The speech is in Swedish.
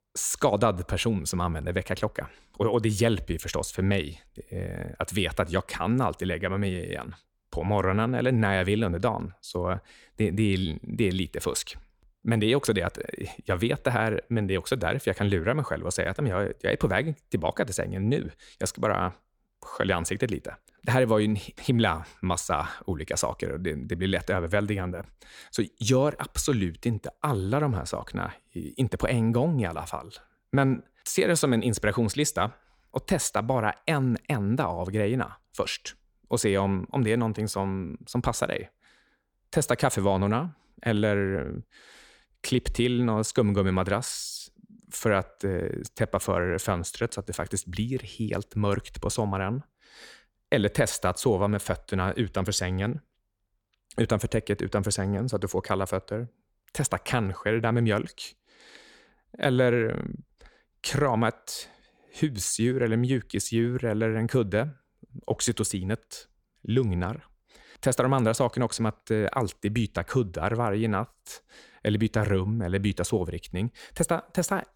skadad person som använder och, och Det hjälper ju förstås för mig att veta att jag kan alltid lägga med mig igen. På morgonen eller när jag vill under dagen. Så det, det, det är lite fusk. Men det är också det att jag vet det här, men det är också därför jag kan lura mig själv och säga att jag, jag är på väg tillbaka till sängen nu. Jag ska bara skölja ansiktet lite. Det här var ju en himla massa olika saker och det, det blir lätt överväldigande. Så gör absolut inte alla de här sakerna, inte på en gång i alla fall. Men se det som en inspirationslista och testa bara en enda av grejerna först och se om, om det är någonting som, som passar dig. Testa kaffevanorna eller klipp till skumgummi madrass för att täppa för fönstret så att det faktiskt blir helt mörkt på sommaren. Eller testa att sova med fötterna utanför, sängen. utanför täcket utanför sängen så att du får kalla fötter. Testa kanske det där med mjölk. Eller kramat husdjur eller mjukisdjur eller en kudde. Oxytocinet lugnar. Testa de andra sakerna också, som att alltid byta kuddar varje natt, eller byta rum eller byta sovriktning. Testa,